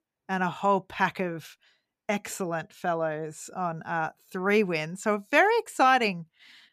and a whole pack of excellent fellows on uh, three wins. So, a very exciting